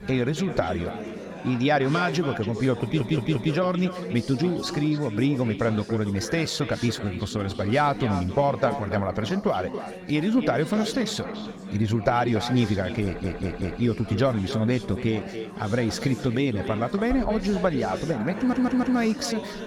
e il risultario. Il diario magico che compilo tutti i giorni, metto giù, scrivo, abbrigo, mi prendo cura di me stesso, capisco che posso aver sbagliato, non importa, guardiamo la percentuale. E il risultato fa lo stesso. Il risultato significa che io tutti i giorni mi sono detto che avrei scritto bene, parlato bene, oggi ho sbagliato. Bene, metto una X,